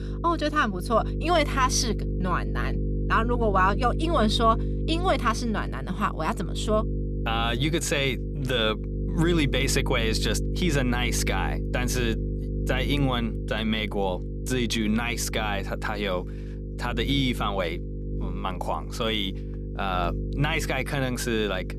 ：“哦，我觉得他很不错，因为他是个暖男。”然后，如果我要用英文说“因为他是暖男”的话，我要怎么说？啊、uh,，you could say the Really basic way is just he's a nice guy. That's uh, nice guy has a different nice guy